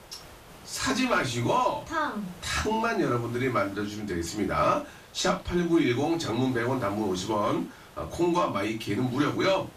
사지 마시고 탕. 탕만 여러분들이 만들어 주시면 되겠습니다. 샵8910 장문 100원, 단문 50원, 콩과 마이케는 무료고요.